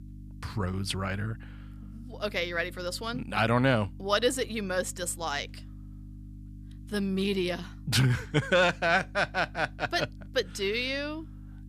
prose writer. Okay, you ready for this one? I don't know. What is it you most dislike? The media. but but do you?